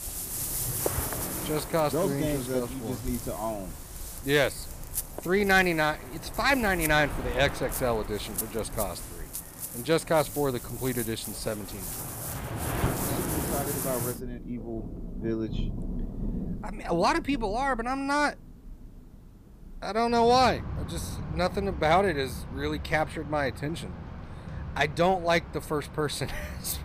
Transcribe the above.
just cost those three games that you four. just need to own yes $3.99, it's $5.99 for the xxl edition for just cost three and just cost four the complete edition seventeen forty nine. dollars 49 you're super um, excited about resident evil village i mean a lot of people are but i'm not i don't know why i just nothing about it has really captured my attention i don't like the first person